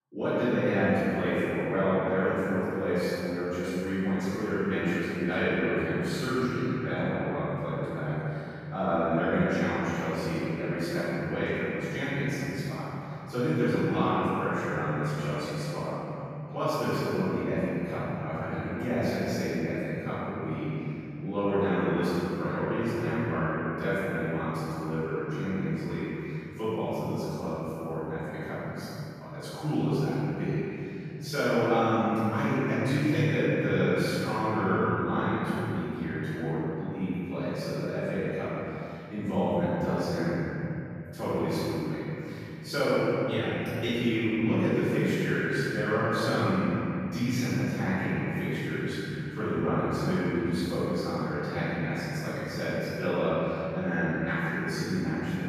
What do they have to play for? Well, they're in fourth place, and they're just three points clear of Manchester United, who are kind of surging, and they all have a lot of players back. Uh, and they're going to challenge Chelsea every step of the way for this Champions League spot. So I think there's a lot of pressure on this Chelsea squad. Plus, they're still in the FA Cup. Now, if I had to guess, I'd say the FA Cup will be. Lower down the list of priorities, Lampard would definitely want to deliver Champions League football to this club before an FA Cup is as cool as that would be. So um, I I do think that the stronger lineups will be geared toward league play, so the FA Cup involvement doesn't totally spook me. So yeah if you look at the fixtures there are some decent attacking fixtures for the run-in so maybe we could just focus on their attacking assets like i said it's villa and then after the city match